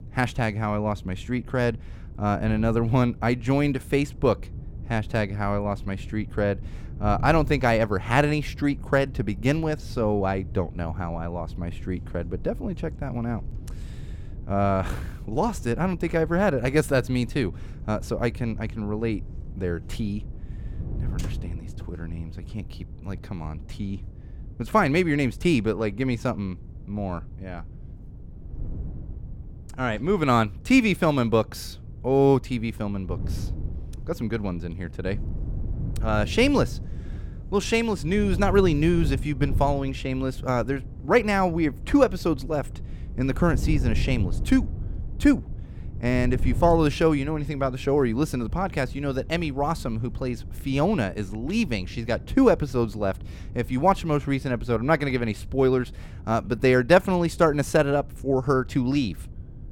Hashtag how I lost my street cred. Uh, and another one, I joined Facebook. Hashtag how I lost my street cred. Uh, I don't think I ever had any street cred to begin with, so I don't know how I lost my street cred, but definitely check that one out uh lost it i don't think i ever had it i guess that's me too uh so i can i can relate there t never understand these twitter names i can't keep like come on t it's fine maybe your name's t but like give me something more yeah all right moving on tv film and books oh tv film and books got some good ones in here today uh shameless A little shameless news not really news if you've been following shameless uh there's right now we have two episodes left in the current season is Shameless, two, two, and if you follow the show, you know anything about the show, or you listen to the podcast, you know that Emmy Rossum, who plays Fiona, is leaving. She's got two episodes left. If you watch the most recent episode, I'm not going to give any spoilers, uh, but they are definitely starting to set it up for her to leave.